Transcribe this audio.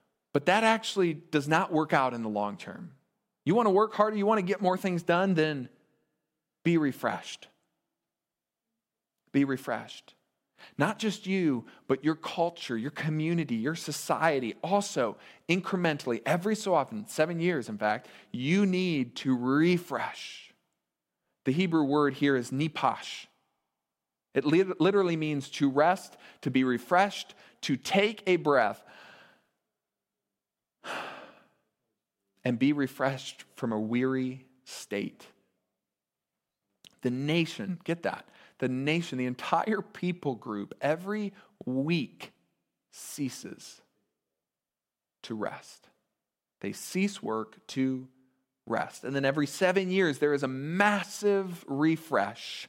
but that actually does not work out in the long term. You want to work harder, you want to get more things done, then be refreshed. Be refreshed. Not just you, but your culture, your community, your society, also incrementally, every so often, seven years in fact, you need to refresh. The Hebrew word here is nipash. It literally means to rest, to be refreshed, to take a breath, and be refreshed from a weary state. The nation, get that. The nation, the entire people group, every week ceases to rest. They cease work to rest. And then every seven years, there is a massive refresh